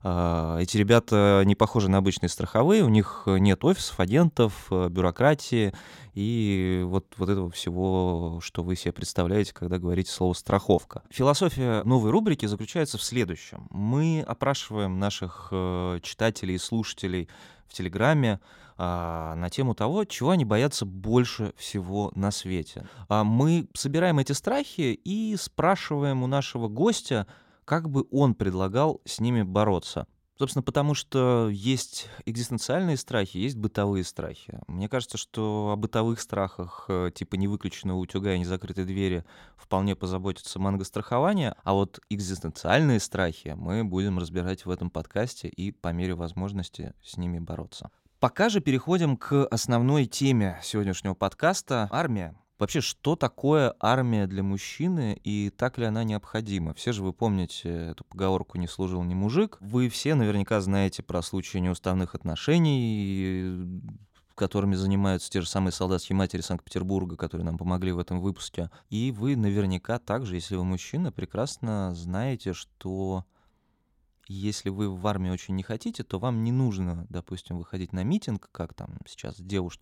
Эти ребята не похожи на обычные страховые, у них нет офисов, агентов, бюрократии и вот вот этого всего, что вы себе представляете, когда говорите слово страховка. Философия новой рубрики заключается в следующем: мы опрашиваем наших читателей и слушателей в Телеграме на тему того, чего они боятся больше всего на свете. Мы собираем эти страхи и спрашиваем у нашего гостя как бы он предлагал с ними бороться? Собственно, потому что есть экзистенциальные страхи, есть бытовые страхи. Мне кажется, что о бытовых страхах, типа невыключенного утюга и незакрытой двери, вполне позаботится манго страхования, а вот экзистенциальные страхи мы будем разбирать в этом подкасте и по мере возможности с ними бороться. Пока же переходим к основной теме сегодняшнего подкаста «Армия». Вообще, что такое армия для мужчины и так ли она необходима? Все же вы помните эту поговорку «не служил ни мужик». Вы все наверняка знаете про случаи неуставных отношений, которыми занимаются те же самые солдатские матери Санкт-Петербурга, которые нам помогли в этом выпуске. И вы наверняка также, если вы мужчина, прекрасно знаете, что если вы в армии очень не хотите, то вам не нужно, допустим, выходить на митинг, как там сейчас